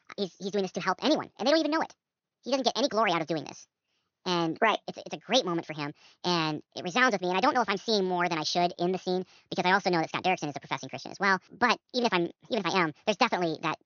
he's he's doing this to help anyone, and they don't even know it. He doesn't get any glory out of doing this, and right, it's it's a great moment for him, and it resounds with me. And I don't know if I'm seeing more than I should in the scene because I also know that Scott Derrickson is a professing Christian as well, but even if i'm even if i am there's definitely that